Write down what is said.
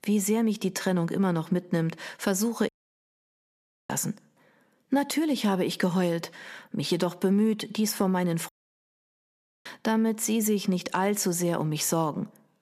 Wie sehr mich die Trennung immer noch mitnimmt, versuche lassen. Natürlich habe ich geheult, mich jedoch bemüht, dies vor meinen Freunden damit sie sich nicht allzu sehr um mich sorgen.